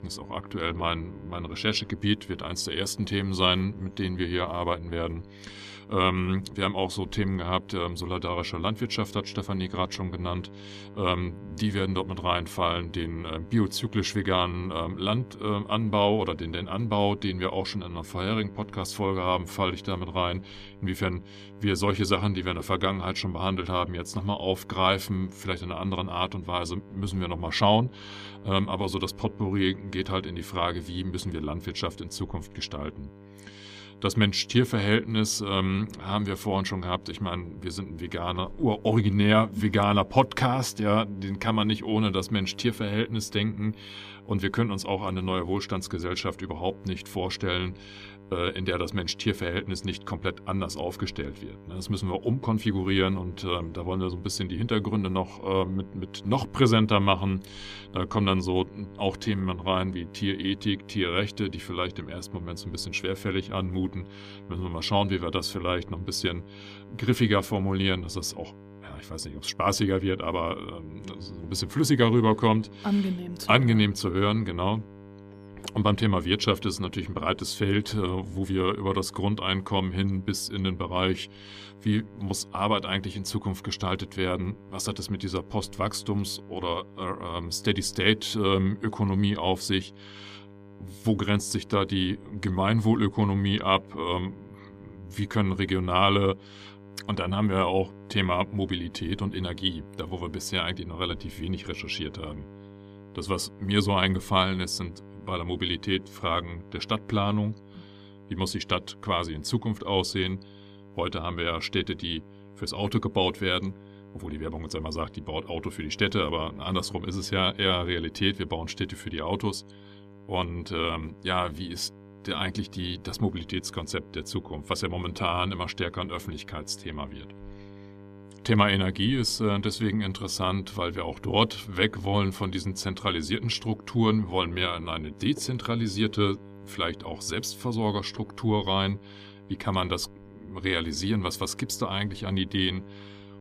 ist auch Aktuell mein mein Recherchegebiet wird eines der ersten Themen sein, mit denen wir hier arbeiten werden. Ähm, wir haben auch so Themen gehabt, ähm, solidarischer Landwirtschaft, hat Stefanie gerade schon genannt. Ähm, die werden dort mit reinfallen. Den äh, biozyklisch veganen ähm, Landanbau äh, oder den, den Anbau, den wir auch schon in einer vorherigen Podcast-Folge haben, falle ich damit rein. Inwiefern wir solche Sachen, die wir in der Vergangenheit schon behandelt haben, jetzt nochmal aufgreifen. Vielleicht in einer anderen Art und Weise müssen wir nochmal schauen. Ähm, aber so das Potpourri geht halt in die Frage, wie müssen wir Landwirtschaft in Zukunft gestalten? Das Mensch-Tierverhältnis ähm, haben wir vorhin schon gehabt. Ich meine, wir sind ein veganer, originär veganer Podcast. Ja? Den kann man nicht ohne das Mensch-Tierverhältnis denken. Und wir können uns auch eine neue Wohlstandsgesellschaft überhaupt nicht vorstellen. In der das Mensch-Tier-Verhältnis nicht komplett anders aufgestellt wird. Das müssen wir umkonfigurieren und da wollen wir so ein bisschen die Hintergründe noch, mit, mit noch präsenter machen. Da kommen dann so auch Themen rein wie Tierethik, Tierrechte, die vielleicht im ersten Moment so ein bisschen schwerfällig anmuten. Da müssen wir mal schauen, wie wir das vielleicht noch ein bisschen griffiger formulieren, dass das auch, ja, ich weiß nicht, ob es spaßiger wird, aber ein bisschen flüssiger rüberkommt. Angenehm zu Angenehm hören. zu hören, genau. Und beim Thema Wirtschaft ist es natürlich ein breites Feld, wo wir über das Grundeinkommen hin bis in den Bereich, wie muss Arbeit eigentlich in Zukunft gestaltet werden, was hat es mit dieser Postwachstums- oder Steady-State-Ökonomie auf sich, wo grenzt sich da die Gemeinwohlökonomie ab, wie können regionale... Und dann haben wir ja auch Thema Mobilität und Energie, da wo wir bisher eigentlich noch relativ wenig recherchiert haben. Das, was mir so eingefallen ist, sind bei der Mobilität Fragen der Stadtplanung. Wie muss die Stadt quasi in Zukunft aussehen? Heute haben wir ja Städte, die fürs Auto gebaut werden, obwohl die Werbung uns immer sagt, die baut Auto für die Städte, aber andersrum ist es ja eher Realität, wir bauen Städte für die Autos. Und ähm, ja, wie ist der eigentlich die, das Mobilitätskonzept der Zukunft, was ja momentan immer stärker ein Öffentlichkeitsthema wird? Thema Energie ist deswegen interessant, weil wir auch dort weg wollen von diesen zentralisierten Strukturen, wir wollen mehr in eine dezentralisierte, vielleicht auch Selbstversorgerstruktur rein. Wie kann man das realisieren? Was, was gibt es da eigentlich an Ideen?